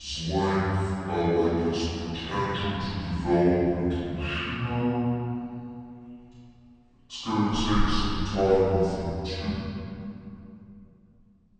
length, I like his potential to develop into a shooter. It's gonna take some time with him too.